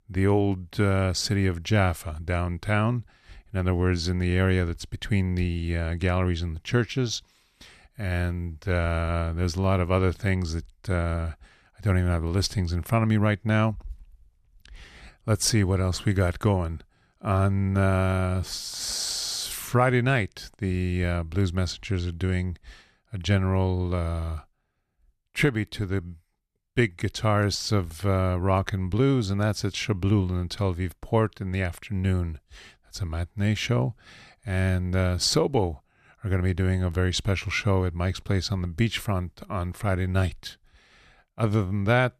the old uh, city of Jaffa, downtown. In other words, in the area that's between the uh, galleries and the churches. And uh, there's a lot of other things that uh, I don't even have the listings in front of me right now. Let's see what else we got going. On uh s- Friday night, the uh Blues Messengers are doing a general uh tribute to the big guitarists of uh, rock and blues and that's at Shablul in Tel Aviv Port in the afternoon. That's a matinee show and uh Sobo are going to be doing a very special show at Mike's Place on the beachfront on Friday night. Other than that,